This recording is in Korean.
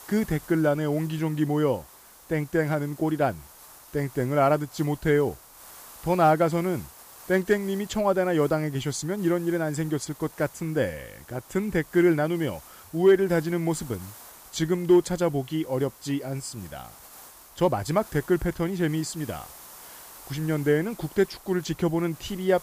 그 댓글란에 옹기종기 모여, 땡땡 하는 꼴이란, 땡땡을 알아듣지 못해요. 더 나아가서는, 땡땡님이 청와대나 여당에 계셨으면 이런 일은 안 생겼을 것 같은데, 같은 댓글을 나누며 우애를 다지는 모습은 지금도 찾아보기 어렵지 않습니다. 저 마지막 댓글 패턴이 재미있습니다. 90년대에는 국대 축구를 지켜보는 TV 앞